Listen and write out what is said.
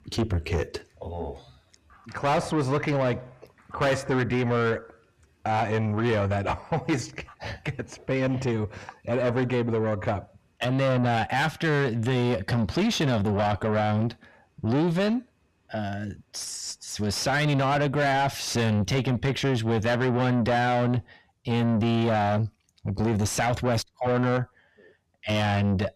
keeper kit. Oh. Klaus was looking like Christ the Redeemer uh, in Rio that always gets banned to at every game of the World Cup. And then uh, after the completion of the walk around, Leuven uh, was signing autographs and taking pictures with everyone down in the, uh, I believe, the southwest corner. And